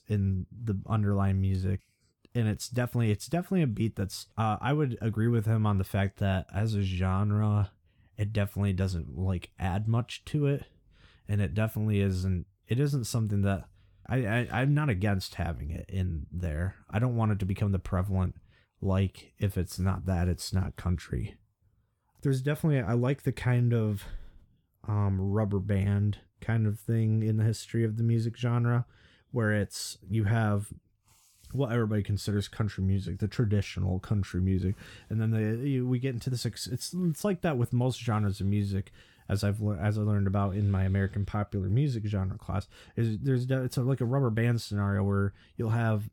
in the underlying music and it's definitely it's definitely a beat that's uh, i would agree with him on the fact that as a genre it definitely doesn't like add much to it and it definitely isn't it isn't something that i, I i'm not against having it in there i don't want it to become the prevalent like if it's not that it's not country. There's definitely I like the kind of um rubber band kind of thing in the history of the music genre where it's you have what everybody considers country music, the traditional country music and then they we get into the it's it's like that with most genres of music. As I've le- as I learned about in my American popular music genre class, is there's da- it's a, like a rubber band scenario where you'll have